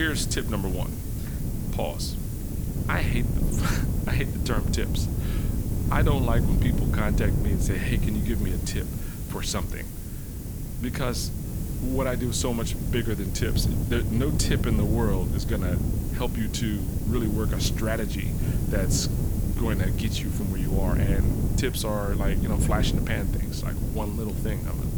tip number one pause i hate the i hate the term tips I don't like when people contact me and say, Hey, can you give me a tip for something? Because what I do is so much bigger than tips. No tip in the world is going to help you to really work a strategy that's going to get you from where you are. And tips are like, you know, flash in the pan things, like one little thing I'm